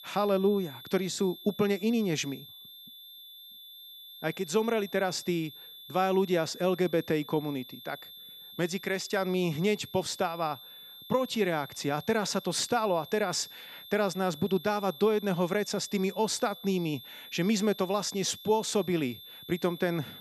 Halelúja. Ktorí sú úplne iní než my. Aj keď zomreli teraz tí dvaja ľudia z LGBTI komunity, tak medzi kresťanmi hneď povstáva protireakcia. A teraz sa to stalo a teraz, teraz nás budú dávať do jedného vreca s tými ostatnými, že my sme to vlastne spôsobili. Pritom ten